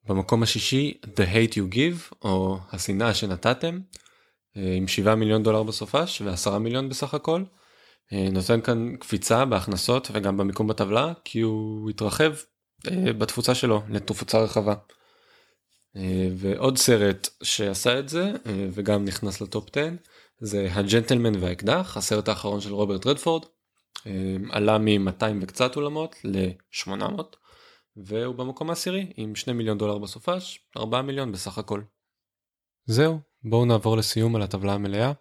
במקום השישי the hate you give או השנאה שנתתם. עם 7 מיליון דולר בסופש ו-10 מיליון בסך הכל, נותן כאן קפיצה בהכנסות וגם במיקום בטבלה כי הוא התרחב בתפוצה שלו לתפוצה רחבה. ועוד סרט שעשה את זה וגם נכנס לטופ 10 זה הג'נטלמן והאקדח, הסרט האחרון של רוברט רדפורד, עלה מ-200 וקצת אולמות ל-800 והוא במקום העשירי עם 2 מיליון דולר בסופש, 4 מיליון בסך הכל. זהו, בואו נעבור לסיום על הטבלה המלאה.